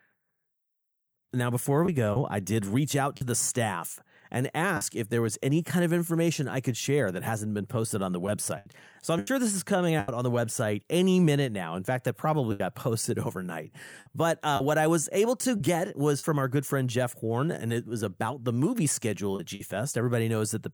Now, before we go, I did reach out to the staff and ask if there was any kind of information I could share that hasn't been posted on the website. So I'm sure this is coming out on the website any minute now. In fact, that probably got posted overnight. But uh, what I was able to get was from our good friend Jeff Horn, and it was about the movie schedule at G Fest. Everybody knows that the